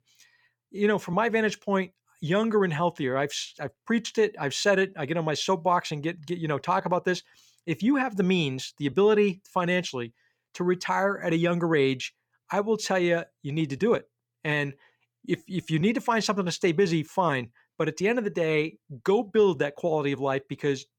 you know from my vantage point younger and healthier I've've preached it I've said it I get on my soapbox and get get you know talk about this if you have the means the ability financially to retire at a younger age I will tell you you need to do it and if, if you need to find something to stay busy fine. But at the end of the day, go build that quality of life because